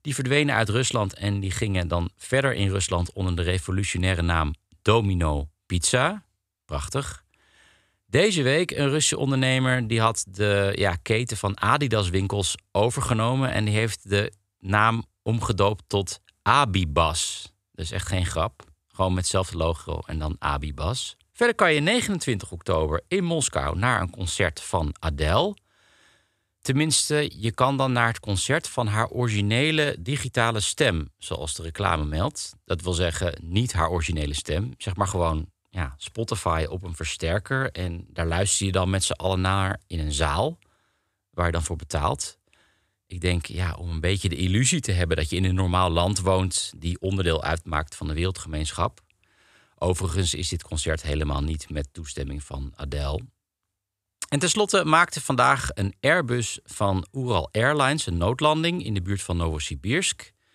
Die verdwenen uit Rusland en die gingen dan verder in Rusland onder de revolutionaire naam Domino Pizza. Prachtig. Deze week, een Russische ondernemer, die had de ja, keten van Adidas-winkels overgenomen en die heeft de naam omgedoopt tot Abibas. Dat is echt geen grap. Gewoon met hetzelfde logo en dan Abibas. Verder kan je 29 oktober in Moskou naar een concert van Adele. Tenminste, je kan dan naar het concert van haar originele digitale stem, zoals de reclame meldt. Dat wil zeggen, niet haar originele stem. Zeg maar gewoon ja, Spotify op een versterker en daar luister je dan met z'n allen naar in een zaal, waar je dan voor betaalt. Ik denk ja, om een beetje de illusie te hebben dat je in een normaal land woont die onderdeel uitmaakt van de wereldgemeenschap. Overigens is dit concert helemaal niet met toestemming van Adel. En tenslotte maakte vandaag een Airbus van Ural Airlines een noodlanding in de buurt van Novosibirsk.